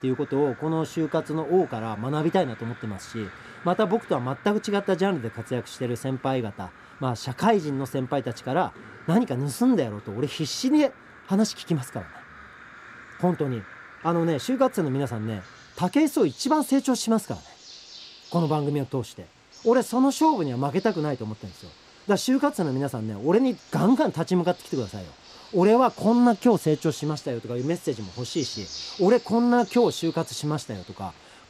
ていうことをこの「就活の王」から学びたいなと思ってますしまた僕とは全く違ったジャンルで活躍してる先輩方まあ社会人の先輩たちから何か盗んだやろうと俺必死に話聞きますからね本当にあのね就活生の皆さんねケースを一番成長しますからねこの番組を通して俺その勝負には負けたくないと思ってるんですよだから就活生の皆さんね俺にガンガン立ち向かってきてくださいよ俺はこんな今日成長しましたよとかいうメッセージも欲しいし俺こんな今日就活しましたよとか